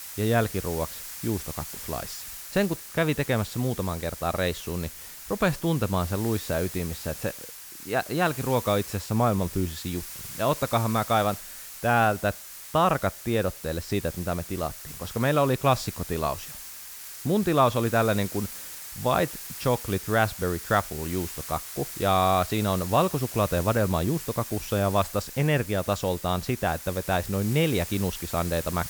ja jälkiruoksi juustokakkuslaissi. Sen kun kävi tekemässä muutaman kertaa reissuun, niin rupesi tuntemaan sen luissa ja ytimissä, että se jälkiruoka on itse asiassa maailman fyysisin juttu. Ja ottakahan mä kaivan täältä tarkat tiedotteille siitä, että mitä me tilattiin, koska meillä oli klassikkotilaus jo. Mun tilaus oli tällainen kuin White Chocolate Raspberry Truffle juustokakku, ja siinä on valkosuklaata ja vadelmaa juustokakussa ja vastasi energiatasoltaan sitä, että vetäisi noin neljä kinuskisandeita